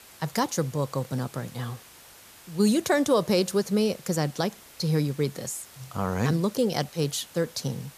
I've got your book open up right now. Will you turn to a page with me? Because I'd like to hear you read this. All right. I'm looking at page 13.